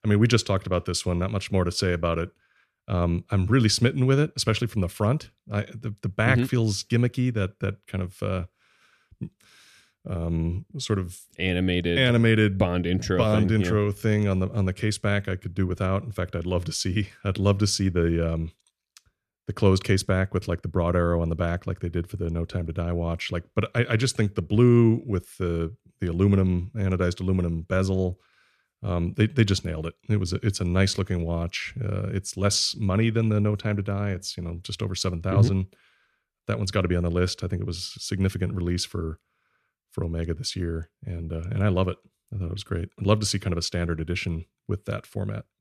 I mean, we just talked about this one, not much more to say about it. Um, I'm really smitten with it, especially from the front. I, the, the back mm-hmm. feels gimmicky, that, that kind of. Uh, um, sort of animated, animated Bond intro, Bond thing, intro yeah. thing on the on the case back. I could do without. In fact, I'd love to see. I'd love to see the um, the closed case back with like the broad arrow on the back, like they did for the No Time to Die watch. Like, but I, I just think the blue with the the aluminum anodized aluminum bezel. Um, they, they just nailed it. It was a, it's a nice looking watch. Uh, it's less money than the No Time to Die. It's you know just over seven thousand. Mm-hmm. That one's got to be on the list. I think it was a significant release for. Omega this year and uh, and I love it. I thought it was great. I'd love to see kind of a standard edition with that format.